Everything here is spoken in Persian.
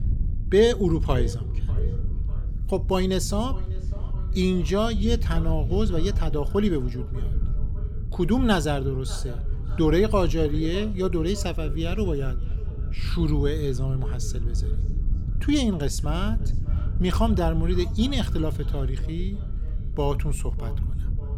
به اروپا اعزام کرده خب با این حساب اینجا یه تناقض و یه تداخلی به وجود میاد کدوم نظر درسته دوره قاجاریه یا دوره صفویه رو باید شروع اعزام محصل بذاری توی این قسمت میخوام در مورد این اختلاف تاریخی با اتون صحبت کنم